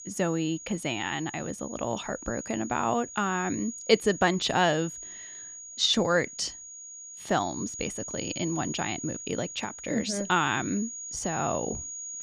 zoe kazan i was a little heartbroken about um, it's a bunch of short films basically in one giant movie like chapters mm-hmm. um, so